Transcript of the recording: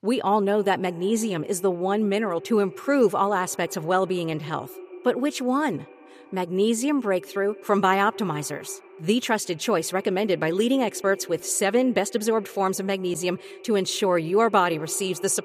we all know that magnesium is the one mineral to improve all aspects of well-being and health. But which one? Magnesium Breakthrough from BioOptimizers, the trusted choice recommended by leading experts with 7 best absorbed forms of magnesium to ensure your body receives the